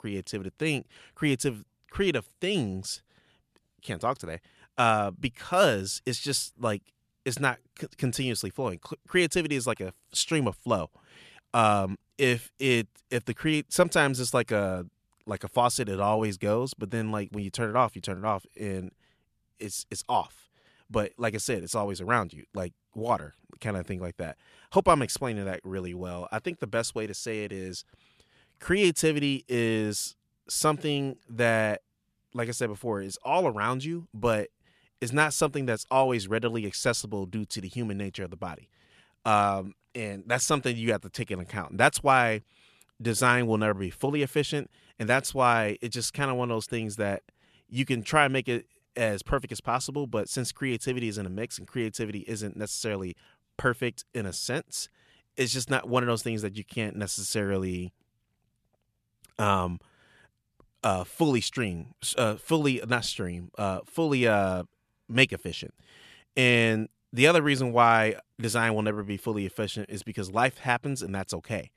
thing, creative creative things. Can't talk today, uh, because it's just like it's not c- continuously flowing. C- creativity is like a stream of flow, um. If it if the create sometimes it's like a like a faucet it always goes but then like when you turn it off you turn it off and it's it's off but like I said it's always around you like water kind of thing like that hope I'm explaining that really well I think the best way to say it is creativity is something that like I said before is all around you but it's not something that's always readily accessible due to the human nature of the body. Um, and that's something you have to take into account. That's why design will never be fully efficient, and that's why it's just kind of one of those things that you can try and make it as perfect as possible. But since creativity is in a mix, and creativity isn't necessarily perfect in a sense, it's just not one of those things that you can't necessarily um, uh, fully stream, uh, fully not stream, uh, fully uh, make efficient, and. The other reason why design will never be fully efficient is because life happens, and that's okay.